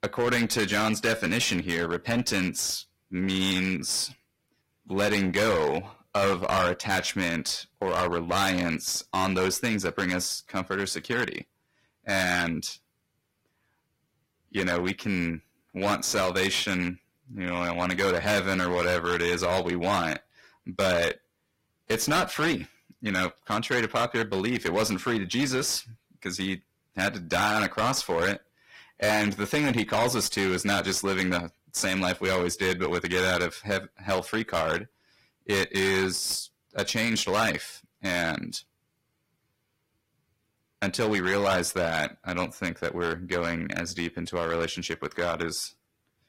According to John's definition here, repentance means letting go of our attachment or our reliance on those things that bring us comfort or security. And, you know, we can want salvation, you know, I want to go to heaven or whatever it is, all we want, but it's not free. You know, contrary to popular belief, it wasn't free to Jesus because he had to die on a cross for it. And the thing that he calls us to is not just living the same life we always did, but with a get out of hell free card. It is a changed life. And until we realize that, I don't think that we're going as deep into our relationship with God as,